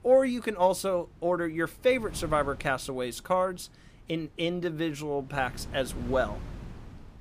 or you can also order your favorite Survivor Castaways cards in individual packs as well.